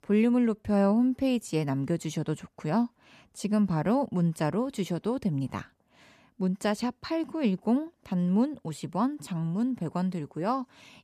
볼륨을 높여 홈페이지에 남겨주셔도 좋고요 지금 바로 문자로 주셔도 됩니다. 문자샵 8910, 단문 50원, 장문 100원 들고요